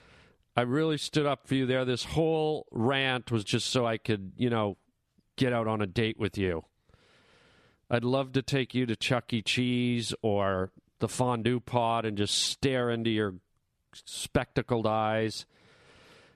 i really stood up for you there this whole rant was just so i could you know get out on a date with you i'd love to take you to chuck e cheese or the fondue pot and just stare into your spectacled eyes